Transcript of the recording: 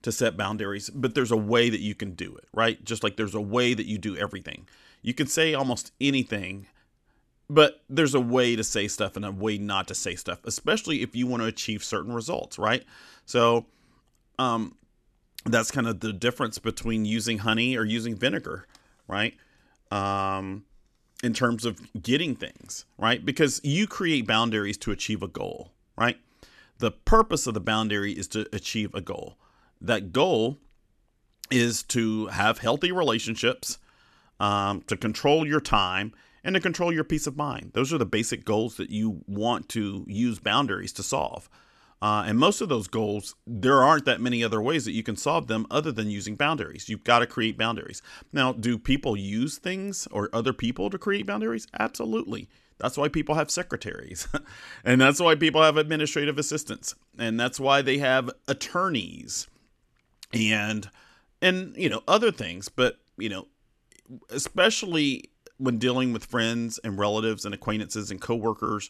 to set boundaries, but there's a way that you can do it, right? Just like there's a way that you do everything. You can say almost anything, but there's a way to say stuff and a way not to say stuff, especially if you want to achieve certain results, right? So um that's kind of the difference between using honey or using vinegar, right? Um in terms of getting things right, because you create boundaries to achieve a goal, right? The purpose of the boundary is to achieve a goal. That goal is to have healthy relationships, um, to control your time, and to control your peace of mind. Those are the basic goals that you want to use boundaries to solve. Uh, and most of those goals there aren't that many other ways that you can solve them other than using boundaries you've got to create boundaries now do people use things or other people to create boundaries absolutely that's why people have secretaries and that's why people have administrative assistants and that's why they have attorneys and and you know other things but you know especially when dealing with friends and relatives and acquaintances and coworkers